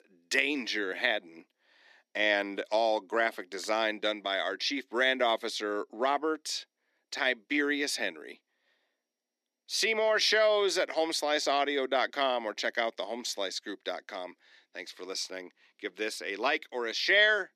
Danger Hadden, and all graphic design done by our chief brand officer, Robert Tiberius Henry. See more shows at homesliceaudio.com or check out the homeslicegroup.com. Thanks for listening. Give this a like or a share,